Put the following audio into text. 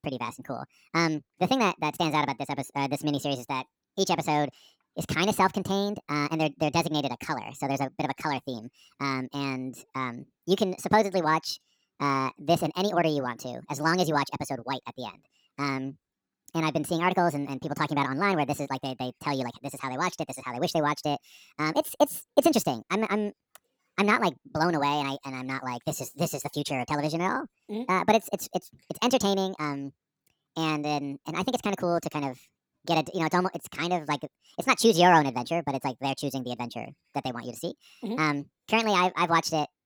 pretty vast and cool. Um, the thing that, that stands out about this episode, uh, this mini series is that each episode is kind of self-contained, uh, and they're, they're designated a color. So there's a bit of a color theme, um, and, um, you can supposedly watch uh, this in any order you want to, as long as you watch episode white at the end. Um, and I've been seeing articles and, and people talking about it online where this is like they they tell you like this is how they watched it, this is how they wish they watched it. Um, it's it's it's interesting. I'm I'm I'm not like blown away, and I and I'm not like this is this is the future of television at all. Mm-hmm. Uh, but it's it's it's. It's entertaining um, and, and and I think it's kind of cool to kind of get a you know it's almost it's kind of like it's not choose your own adventure but it's like they're choosing the adventure that they want you to see mm-hmm. um, currently i've I've watched it